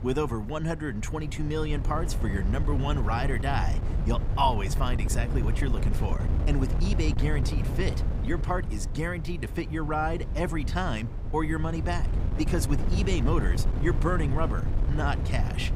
With over 122 million parts for your number one ride or die, you'll always find exactly what you're looking for. And with eBay Guaranteed Fit, your part is guaranteed to fit your ride every time or your money back. Because with eBay Motors, you're burning rubber, not cash.